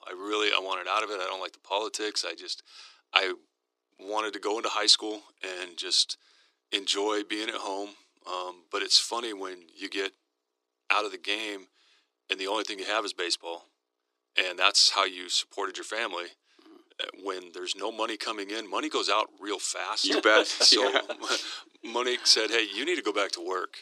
i really i wanted out of it i don't like the politics i just i wanted to go into high school and just enjoy being at home um, but it's funny when you get out of the game and the only thing you have is baseball and that's how you supported your family when there's no money coming in money goes out real fast you bet so yeah. money said hey you need to go back to work